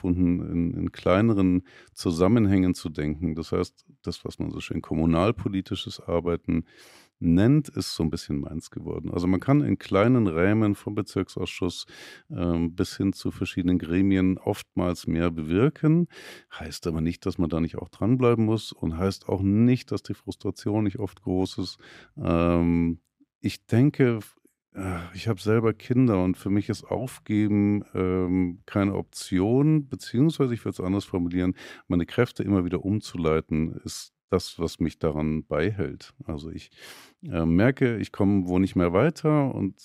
in, in kleineren Zusammenhängen zu denken. Das heißt, das, was man so schön kommunalpolitisches Arbeiten nennt, ist so ein bisschen meins geworden. Also man kann in kleinen Räumen vom Bezirksausschuss ähm, bis hin zu verschiedenen Gremien oftmals mehr bewirken. Heißt aber nicht, dass man da nicht auch dranbleiben muss und heißt auch nicht, dass die Frustration nicht oft groß ist. Ähm, ich denke... Ich habe selber Kinder und für mich ist Aufgeben ähm, keine Option. Beziehungsweise ich würde es anders formulieren: Meine Kräfte immer wieder umzuleiten ist das, was mich daran beihält. Also ich äh, merke, ich komme wo nicht mehr weiter und